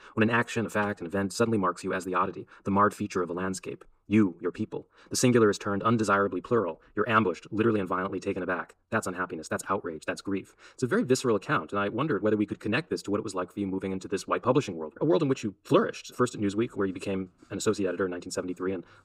when an action, a fact, an event suddenly marks you as the oddity, the marred feature of a landscape-you, your people. The singular is turned undesirably plural, you're ambushed, literally and violently taken aback that's unhappiness that's outrage that's grief it's a very visceral account and i wondered whether we could connect this to what it was like for you moving into this white publishing world a world in which you flourished first at newsweek where you became an associate editor in